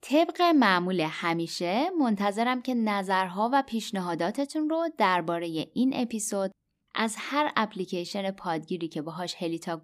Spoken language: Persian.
طبق معمول همیشه منتظرم که نظرها و پیشنهاداتتون رو درباره این اپیزود از هر اپلیکیشن پادگیری که باهاش هلیتا